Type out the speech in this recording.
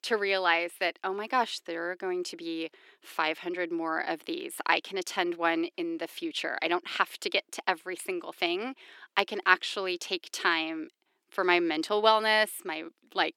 to realize that oh my gosh there are going to be 500 more of these I can attend one in the future. I don't have to get to every single thing. I can actually take time for my mental wellness, my